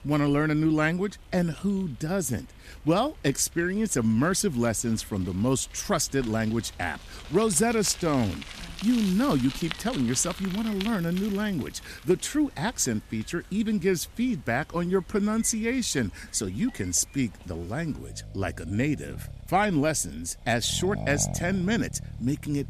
Want to learn a new language? And who doesn't? Well, experience immersive lessons from the most trusted language app, Rosetta Stone. You know, you keep telling yourself you want to learn a new language. The true accent feature even gives feedback on your pronunciation so you can speak the language like a native. Find lessons as short as 10 minutes, making it